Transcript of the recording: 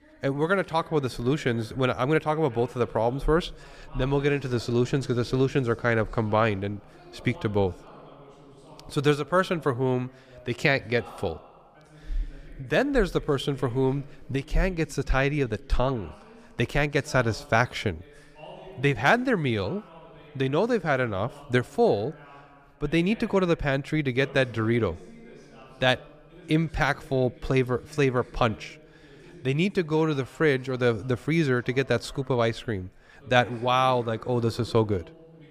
And we're gonna talk about the solutions. When I'm gonna talk about both of the problems first, then we'll get into the solutions because the solutions are kind of combined and speak to both. So there's a person for whom they can't get full. Then there's the person for whom they can't get satiety of the tongue. They can't get satisfaction. They've had their meal, they know they've had enough, they're full, but they need to go to the pantry to get that Dorito, that impactful flavor flavor punch. They need to go to the fridge or the, the freezer to get that scoop of ice cream. That wow, like, oh, this is so good.